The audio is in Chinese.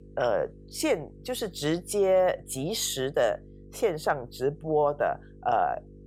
呃，现就是直接及时的线上直播的呃